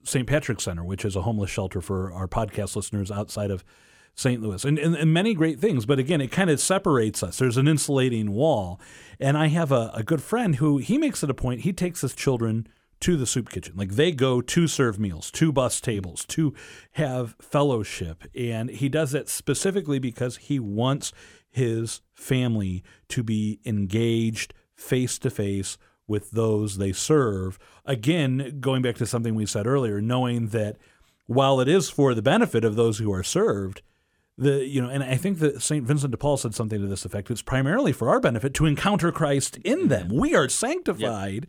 St. Patrick Center, which is a homeless shelter for our podcast listeners outside of. St. Louis. And, and, and many great things, but again, it kind of separates us. There's an insulating wall. And I have a, a good friend who he makes it a point, he takes his children to the soup kitchen. Like they go to serve meals, to bus tables, to have fellowship. And he does it specifically because he wants his family to be engaged face to face with those they serve. Again, going back to something we said earlier, knowing that while it is for the benefit of those who are served, the, you know, and I think that Saint Vincent de Paul said something to this effect: It's primarily for our benefit to encounter Christ in them. We are sanctified;